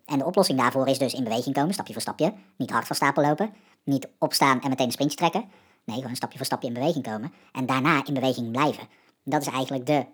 En de oplossing daarvoor is dus in beweging komen, stapje voor stapje, niet hard van stapel lopen, niet opstaan en meteen een sprintje trekken. Nee, gewoon stapje voor stapje in beweging komen. En daarna in beweging blijven. Dat is eigenlijk de